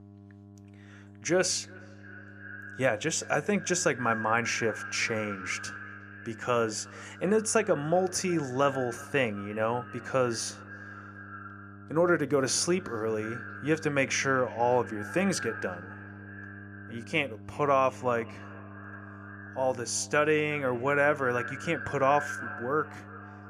just yeah, just I think just like my mind shift changed because, and it's like a multi level thing, you know, because in order to go to sleep early, you have to make sure all of your things get done. You can't put off like all the studying or whatever. Like you can't put off work